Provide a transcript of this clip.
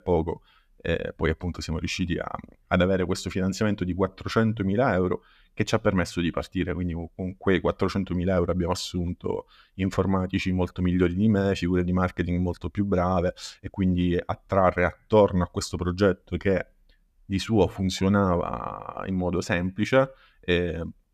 poco eh, poi appunto siamo riusciti a, ad avere questo finanziamento di 400 mila euro che ci ha permesso di partire, quindi con quei 400.000 euro abbiamo assunto informatici molto migliori di me, figure di marketing molto più brave, e quindi attrarre attorno a questo progetto che di suo funzionava in modo semplice, eh,